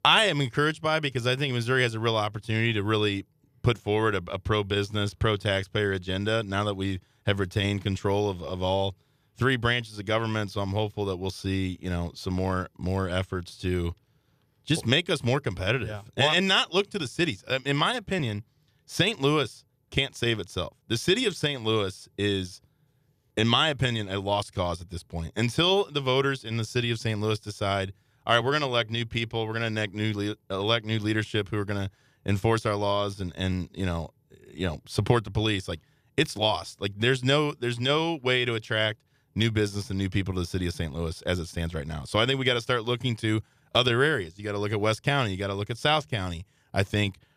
i am encouraged by because i think missouri has a real opportunity to really. Put forward a, a pro-business, pro-taxpayer agenda. Now that we have retained control of, of all three branches of government, so I'm hopeful that we'll see, you know, some more more efforts to just make us more competitive yeah. well, and, and not look to the cities. In my opinion, St. Louis can't save itself. The city of St. Louis is, in my opinion, a lost cause at this point. Until the voters in the city of St. Louis decide, all right, we're going to elect new people. We're going to elect, le- elect new leadership who are going to enforce our laws and and you know you know support the police like it's lost like there's no there's no way to attract new business and new people to the city of st louis as it stands right now so i think we got to start looking to other areas you got to look at west county you got to look at south county i think